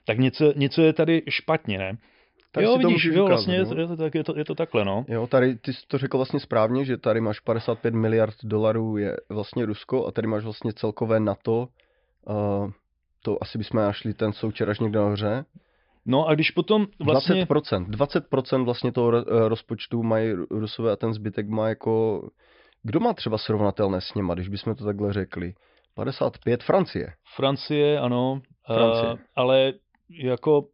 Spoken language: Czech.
tak něco, něco je tady špatně, ne? Tak jo, vidíš, je to takhle, no. Jo, tady, ty jsi to řekl vlastně správně, že tady máš 55 miliard dolarů je vlastně Rusko a tady máš vlastně celkové NATO, uh, to asi bychom našli ten součeraž někde nahoře. No a když potom vlastně... 20%, 20% vlastně toho rozpočtu mají Rusové a ten zbytek má jako... Kdo má třeba srovnatelné s nima, když bychom to takhle řekli? 55% Francie. Francie, ano. Francie. Uh, ale jako,